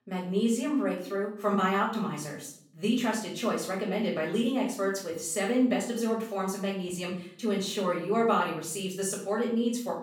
Magnesium Breakthrough from Bioptimizers the trusted choice recommended by leading experts with 7 best absorbed forms of magnesium to ensure your body receives the support it needs for